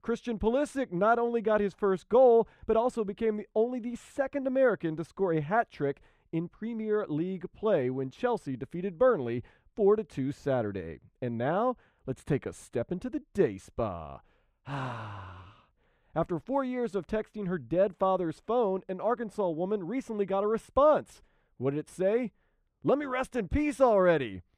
christian Pulisic not only got his first goal but also became the only the second american to score a hat trick in premier league play when chelsea defeated burnley 4-2 saturday and now let's take a step into the day spa after four years of texting her dead father's phone an arkansas woman recently got a response what did it say? Let me rest in peace already!